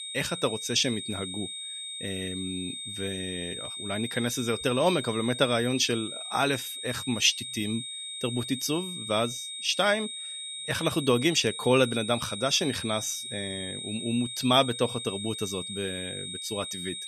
אתה רוצה שהם יתנהגו. ואולי ניכנס לזה יותר לעומק, אבל באמת הרעיון של א', א איך משתיתים תרבות עיצוב, ואז שתיים, איך אנחנו דואגים שכל הבן אדם חדש שנכנס, אה, הוא, הוא מוטמע בתוך התרבות הזאת בצורה טבעית.